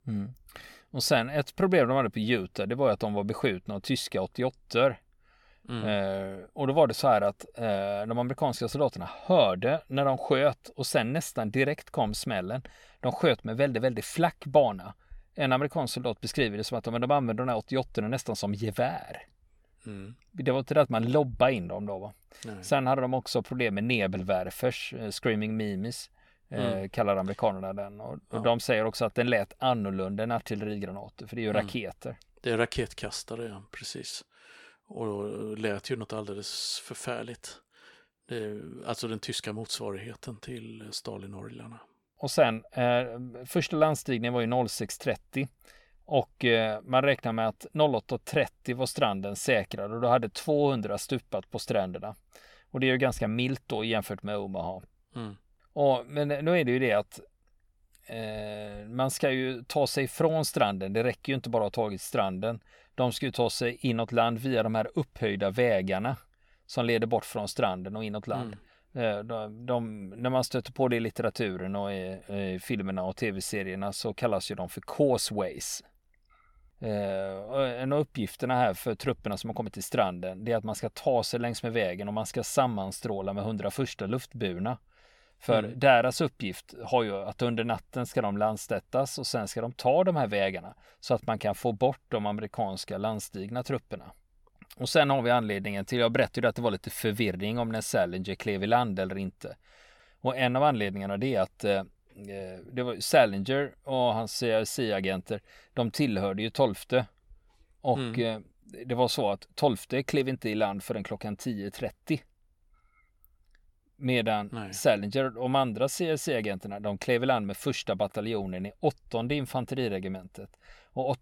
Mm. Och sen ett problem de hade på Utah, det var att de var beskjutna av tyska 88 er mm. eh, Och då var det så här att eh, de amerikanska soldaterna hörde när de sköt och sen nästan direkt kom smällen. De sköt med väldigt, väldigt flack bana. En amerikansk soldat beskriver det som att de, de använde de här 88 nästan som gevär. Mm. Det var till att man lobba in dem då. Va? Mm. Sen hade de också problem med nebelvärfers, eh, screaming memes. Mm. kallar amerikanerna den. Och ja. De säger också att den lät annorlunda än artillerigranater, för det är ju raketer. Mm. Det är raketkastare, ja, precis. Och då lät ju något alldeles förfärligt. Alltså den tyska motsvarigheten till stalinorillarna Och sen, första landstigningen var ju 06.30 och man räknar med att 08.30 var stranden säkrad och då hade 200 stupat på stränderna. Och det är ju ganska milt då jämfört med Omaha. Mm. Oh, men nu är det ju det att eh, man ska ju ta sig från stranden. Det räcker ju inte bara att ha tagit stranden. De ska ju ta sig inåt land via de här upphöjda vägarna som leder bort från stranden och inåt land. Mm. Eh, de, de, när man stöter på det i litteraturen och i, i filmerna och tv-serierna så kallas ju de för causeways. Eh, en av uppgifterna här för trupperna som har kommit till stranden är att man ska ta sig längs med vägen och man ska sammanstråla med hundra första luftburna. För mm. deras uppgift har ju att under natten ska de landstättas och sen ska de ta de här vägarna så att man kan få bort de amerikanska landstigna trupperna. Och sen har vi anledningen till, jag berättade ju att det var lite förvirring om när Salinger klev i land eller inte. Och en av anledningarna det är att eh, det var Salinger och hans cia agenter de tillhörde ju 12. Och mm. eh, det var så att 12 klev inte i land förrän klockan 10.30 medan Nej. Salinger och med andra de andra CSI-agenterna klev i land med första bataljonen i åttonde infanteriregementet. Och